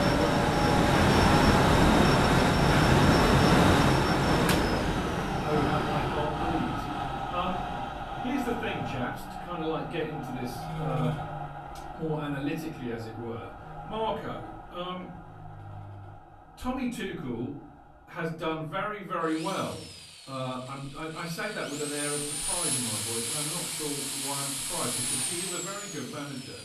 they weren't going to win the game, and he and he didn't want to have any more damage inflicting on their fragile egos. Oh, how my heart bleeds. Um. Here's the thing, chaps, to kind of like get into this uh, more analytically, as it were. Marco, um, Tommy Tuchel has done very, very well. Uh, I, I say that with an air of surprise in my voice, and I'm not sure why I'm surprised because he is a very good manager.